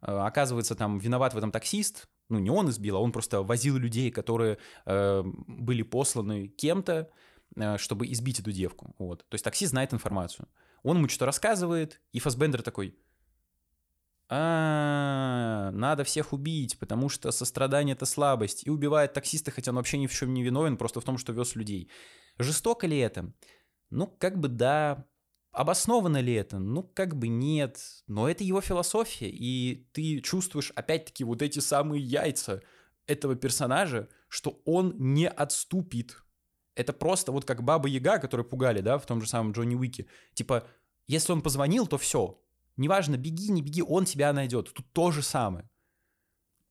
оказывается, там, виноват в этом таксист, ну, не он избил, а он просто возил людей, которые были посланы кем-то, чтобы избить эту девку. Вот. То есть, таксист знает информацию. Он ему что-то рассказывает, и Фасбендер такой: Надо всех убить, потому что сострадание это слабость. И убивает таксиста, хотя он вообще ни в чем не виновен, просто в том, что вез людей. Жестоко ли это? Ну, как бы да. Обосновано ли это? Ну, как бы нет. Но это его философия, и ты чувствуешь опять-таки, вот эти самые яйца этого персонажа, что он не отступит это просто вот как Баба Яга, которую пугали, да, в том же самом Джонни Уике. Типа, если он позвонил, то все. Неважно, беги, не беги, он тебя найдет. Тут то же самое.